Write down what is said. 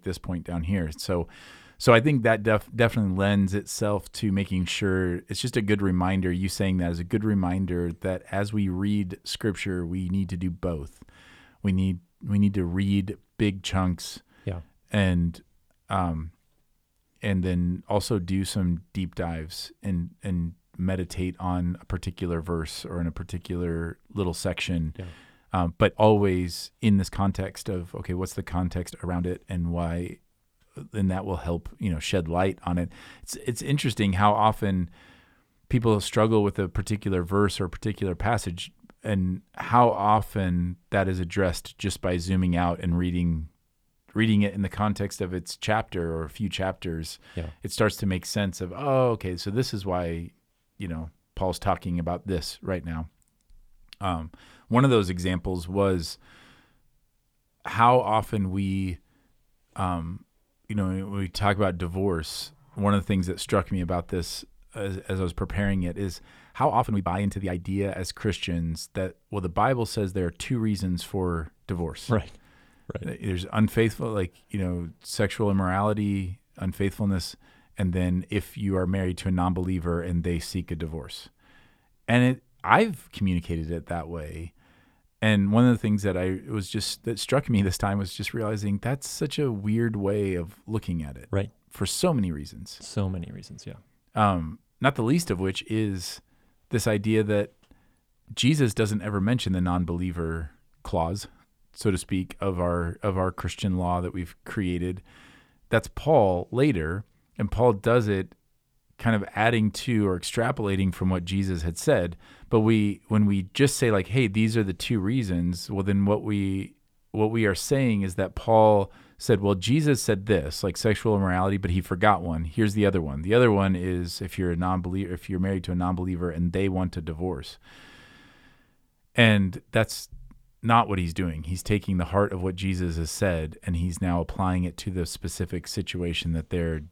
this point down here. So, so I think that def- definitely lends itself to making sure it's just a good reminder. You saying that is a good reminder that as we read scripture, we need to do both. We need we need to read big chunks, yeah. and um, and then also do some deep dives and and meditate on a particular verse or in a particular little section. Yeah. Um, but always in this context of okay what's the context around it and why and that will help you know shed light on it it's, it's interesting how often people struggle with a particular verse or a particular passage and how often that is addressed just by zooming out and reading reading it in the context of its chapter or a few chapters yeah. it starts to make sense of oh okay so this is why you know paul's talking about this right now um, one of those examples was how often we um, you know when we talk about divorce one of the things that struck me about this as, as I was preparing it is how often we buy into the idea as Christians that well the Bible says there are two reasons for divorce right right there's unfaithful like you know sexual immorality unfaithfulness and then if you are married to a non-believer and they seek a divorce and it I've communicated it that way and one of the things that I it was just that struck me this time was just realizing that's such a weird way of looking at it right for so many reasons so many reasons yeah um, not the least of which is this idea that Jesus doesn't ever mention the non-believer clause, so to speak of our of our Christian law that we've created that's Paul later and Paul does it kind of adding to or extrapolating from what jesus had said but we when we just say like hey these are the two reasons well then what we what we are saying is that paul said well jesus said this like sexual immorality but he forgot one here's the other one the other one is if you're a non-believer if you're married to a non-believer and they want a divorce and that's not what he's doing. He's taking the heart of what Jesus has said, and he's now applying it to the specific situation that they're